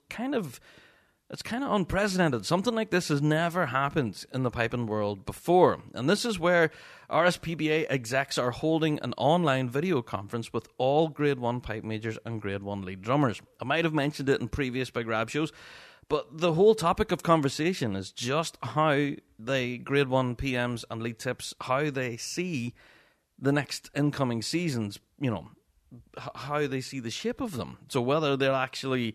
kind of. It's kind of unprecedented. Something like this has never happened in the piping world before. And this is where RSPBA execs are holding an online video conference with all Grade One Pipe Majors and Grade One Lead Drummers. I might have mentioned it in previous Big Grab shows, but the whole topic of conversation is just how the Grade One PMs and Lead Tips how they see the next incoming seasons. You know, how they see the shape of them. So whether they're actually